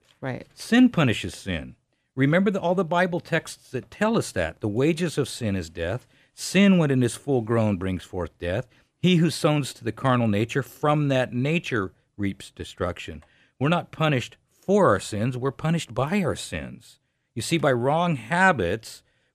right. sin punishes sin remember the, all the bible texts that tell us that the wages of sin is death sin when it is full grown brings forth death he who sows to the carnal nature from that nature reaps destruction we're not punished for our sins we're punished by our sins you see by wrong habits